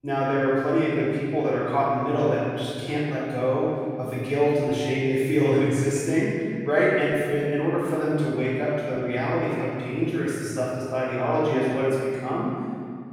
now, there are plenty of good people that are caught in the middle that just can't let go of the guilt and the shame they feel at existing, right? And f- in order for them to wake up to the reality of how dangerous this leftist ideology is, what it's become,